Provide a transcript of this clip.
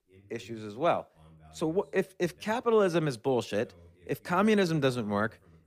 issues as well. So, if if capitalism is bullshit, if communism doesn't work,